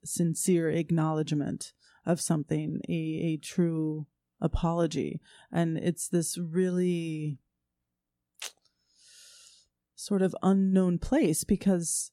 sincere acknowledgement of something a a true apology and it's this really Sort of unknown place because